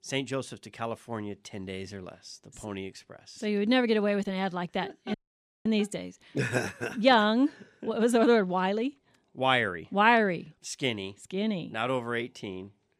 St. Joseph to California, 10 days or less. The Pony Express. So you would never get away with an ad like that in these days. Young. What was the other word? Wiley? Wiry. Wiry. Skinny. Skinny. Not over 18.